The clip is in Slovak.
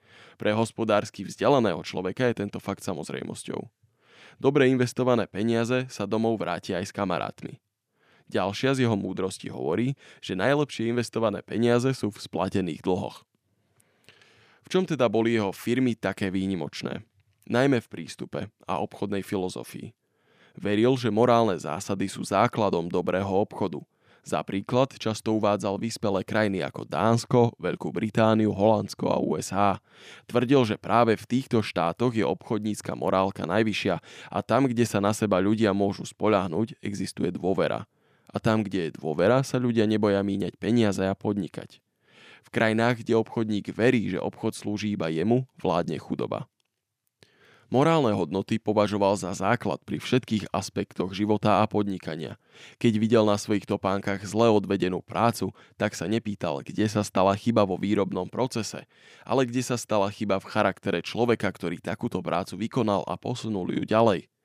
Pre hospodársky vzdelaného človeka je tento fakt samozrejmosťou. Dobre investované peniaze sa domov vrátia aj s kamarátmi. Ďalšia z jeho múdrosti hovorí, že najlepšie investované peniaze sú v splatených dlhoch. V čom teda boli jeho firmy také výnimočné? Najmä v prístupe a obchodnej filozofii. Veril, že morálne zásady sú základom dobrého obchodu. Za príklad často uvádzal vyspelé krajiny ako Dánsko, Veľkú Britániu, Holandsko a USA. Tvrdil, že práve v týchto štátoch je obchodnícka morálka najvyššia a tam, kde sa na seba ľudia môžu spoľahnúť, existuje dôvera. A tam, kde je dôvera, sa ľudia neboja míňať peniaze a podnikať. V krajinách, kde obchodník verí, že obchod slúži iba jemu, vládne chudoba. Morálne hodnoty považoval za základ pri všetkých aspektoch života a podnikania. Keď videl na svojich topánkach zle odvedenú prácu, tak sa nepýtal, kde sa stala chyba vo výrobnom procese, ale kde sa stala chyba v charaktere človeka, ktorý takúto prácu vykonal a posunul ju ďalej.